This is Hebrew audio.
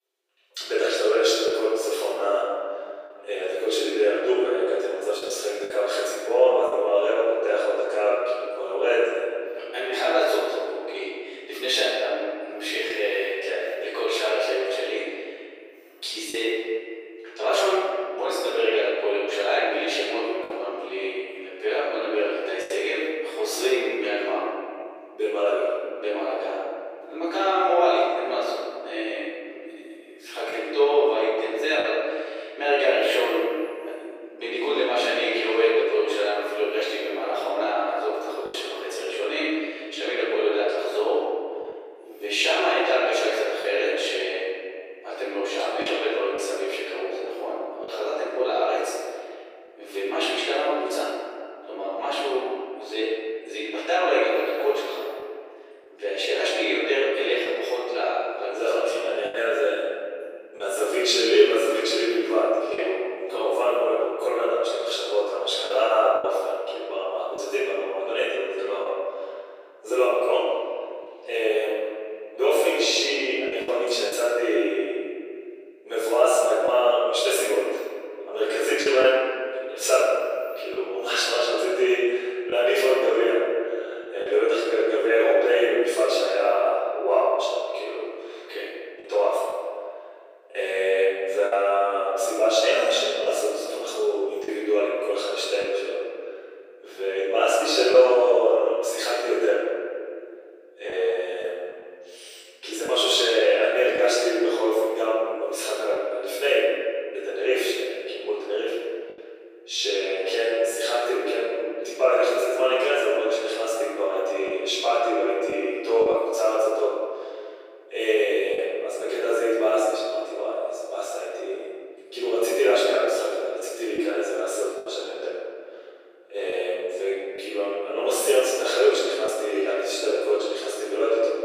בטח כשאתה עולה לשתי דקות בסוף העונה, הדקות שלי די ירדו, והגעתי למצב שאני אשחק דקה וחצי פה, ואז נגמר הרבע, פותח עוד דקה, וכאילו כבר י אני חייב לעצור אותך פה, כי לפני שעה אתה ממשיך okay. לכל שאר השאלות שלי, כי זה... דבר שונה, בוא נדבר רגע על הפועל ירושלים, בלי שמות וכמובן בלי... לפילה. בוא נדבר על איתי שגב, חוזרים מהגמר. במלגה. במלגה. זו מכה מורלית, אין מה לעשות. אה, שיחקתם טוב, הייתם זה, אבל מהרגע הראשון... בניגוד למה שאני כאוהד, הפועל ירושלים, אפילו הרגשתי במהלך העונה, עזוב את החודש וחצי הראשונים, שתמיד הפועל יודעת לחזור. ושם הייתה הרגשה קצת אחרת, שאתם לא שם, יש הרבה דברים מסביב שקרו, זה נכון, אבל חזרתם פה לארץ, ומשהו השתנה בקבוצה. כלומר, משהו, זה, זה התבטא אולי גם בדקות שלך. והשאלה שלי היא יותר אליך, פחות לקבוצה זה עצמה. זהו, אני אענה על זה. מהזווית שלי והזווית שלי בלבד. Okay, כאילו, כמובן, הוא. כמו לכל בן אדם, יש לי מחשבות על מה שקרה באופן, כאילו, ברמה הקבוצתית, ברמה המועדונית, אבל זה לא זה לא המקום. באופן אישי, אני יכול להגיד שיצאתי מבואס מהגמר משתי סיבות. המרכזית שבהן, הפסדנו. כאילו, ממש ממש רציתי להניף עוד גביע. ובטח גביע אירופאי במפעל שהיה וואו השנה, כאילו, okay. מטורף. Um, והסיבה השנייה, שאין מה לעשות, בסוף אנחנו אינדיבידואלים, לכל אחד יש את האגו שלו. והתבאסתי שלא שיחקתי יותר. Um, כי זה משהו שאני הרגשתי בכל אופן, גם במשחק הלפני, בתנריף, ש... כאילו מול תנריף, שכן שיחקתי וכן, טיפה לקח לי קצת זמן להיכנס, אבל ברגע שנכנסתי כבר הייתי, השפעתי והייתי טוב, והקבוצה רצה טוב. אז בקטע הזה התבאסתי, שאמרתי, וואי, איזה באסה, הייתי... כאילו, רציתי להשפיע על המשחק הזה, רציתי להיכנס ולעשות את מה שאני יודע. וכאילו, אני לא מסיר את האחריות שנכנסתי, היה לי שתי דקות שנכנסתי ולא הייתי טוב.